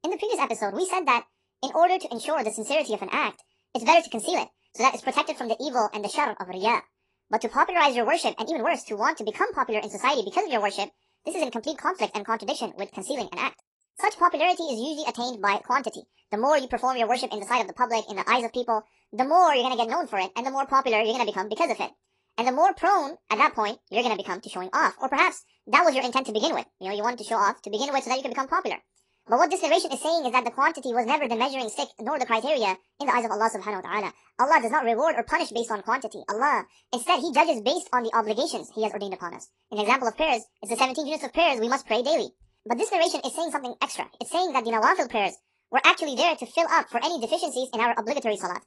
In the previous episode, we said that in order to ensure the sincerity of an act, it's better to conceal it so that it's protected from the evil and the sharr of riyah. But to popularize your worship, and even worse, to want to become popular in society because of your worship, this is in complete conflict and contradiction with concealing an act. Such popularity is usually attained by quantity. The more you perform your worship in the sight of the public, in the eyes of people, the more you're going to get known for it, and the more popular you're going to become because of it. And the more prone at that point you're going to become to showing off, or perhaps that was your intent to begin with you know you wanted to show off to begin with so that you could become popular but what this narration is saying is that the quantity was never the measuring stick nor the criteria in the eyes of Allah subhanahu wa ta'ala Allah does not reward or punish based on quantity Allah instead he judges based on the obligations he has ordained upon us in the example of prayers it's the 17 units of prayers we must pray daily but this narration is saying something extra. It's saying that the nawafil prayers were actually there to fill up for any deficiencies in our obligatory salat.